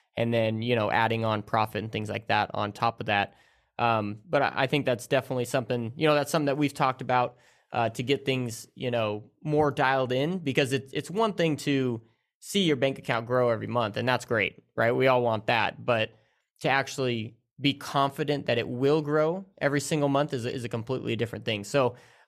and then you know adding on profit and things like that on top of that um, but i think that's definitely something you know that's something that we've talked about uh, to get things you know more dialed in because it's it's one thing to see your bank account grow every month and that's great, right? We all want that, but to actually be confident that it will grow every single month is a, is a completely different thing. So